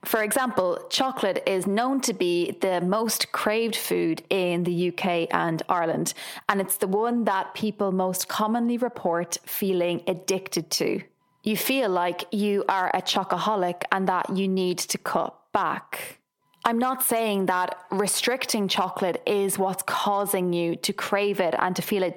For example, chocolate is known to be the most craved food in the UK and Ireland, and it's the one that people most commonly report feeling addicted to. You feel like you are a chocoholic and that you need to cut back. I'm not saying that restricting chocolate is what's causing you to crave it and to feel